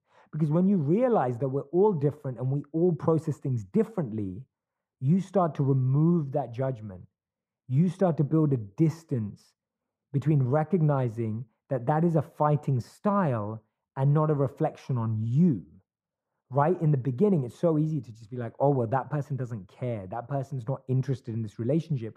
Because when you realize that we're all different and we all process things differently, you start to remove that judgment. You start to build a distance between recognizing that that is a fighting style and not a reflection on you right in the beginning it's so easy to just be like oh well that person doesn't care that person's not interested in this relationship